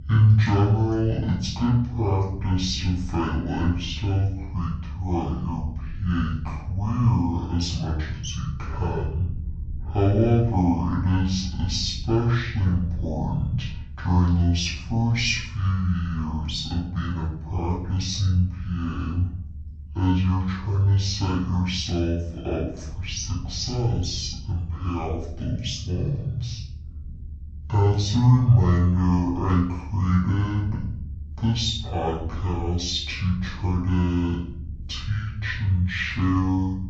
In general, it's good practice to fight lifestyle creep throughout your PA career as much as you can. However, it is especially important during those first few years of being a practicing PA as you're trying to set yourself up for success and pay off those loans as a reminder i created this podcast to try to teach and share